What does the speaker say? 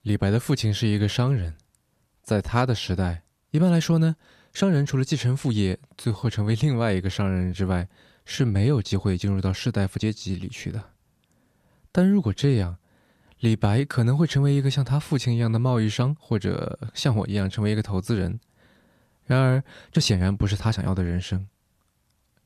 李白的父亲是一个商人，在他的时代，一般来说呢，商人除了继承父业，最后成为另外一个商人之外，是没有机会进入到士大夫阶级里去的。但如果这样，李白可能会成为一个像他父亲一样的贸易商，或者像我一样成为一个投资人。然而，这显然不是他想要的人生